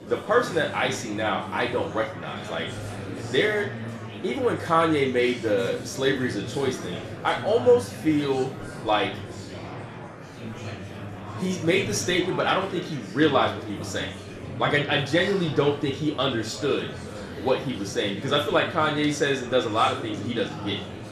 the person that i see now i don't recognize like there even when kanye made the slavery is a choice thing i almost feel like he made the statement but i don't think he realized what he was saying like I, I genuinely don't think he understood what he was saying because i feel like kanye says and does a lot of things and he doesn't get it